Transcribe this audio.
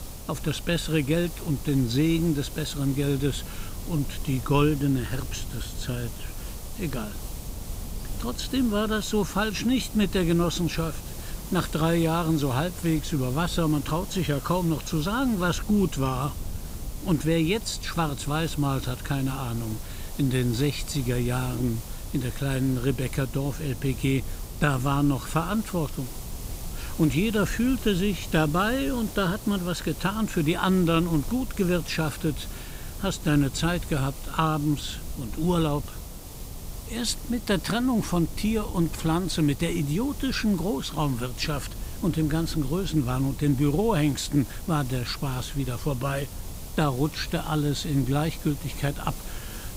auf das bessere Geld und den Segen des besseren Geldes und die goldene Herbsteszeit egal. Trotzdem war das so falsch nicht mit der Genossenschaft. Nach drei Jahren so halbwegs über Wasser, man traut sich ja kaum noch zu sagen, was gut war. Und wer jetzt schwarz-weiß malt, hat keine Ahnung. In den sechziger Jahren in der kleinen Rebecca Dorf LPG, da war noch Verantwortung. Und jeder fühlte sich dabei, und da hat man was getan für die Anderen und gut gewirtschaftet, hast deine Zeit gehabt abends und Urlaub. Erst mit der Trennung von Tier und Pflanze, mit der idiotischen Großraumwirtschaft und dem ganzen Größenwahn und den Bürohengsten war der Spaß wieder vorbei. Da rutschte alles in Gleichgültigkeit ab.